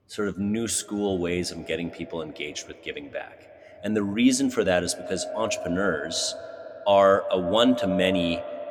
sort of new school ways of getting people engaged with giving back and the reason for that is because entrepreneurs are a one to many